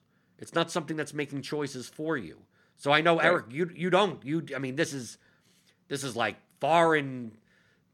It's not something that's making choices for you. So I know right. Eric, you you don't. You I mean, this is this is like foreign